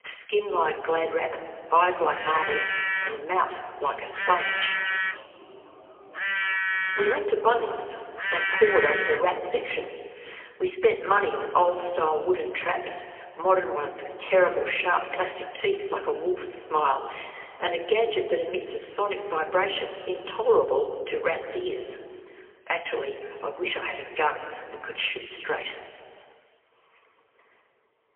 skin like glad wrap Eyes like marbles and a mouth like a sponge. We went to Bunnings and pored over the rat section. We spent money on old style wooden traps, modern ones with terrible sharp plastic teeth like a wolf's smile, and a gadget that emits a sonic vibration intolerable to rats' ears. Actually, I wish I had a gun and could shoot straight.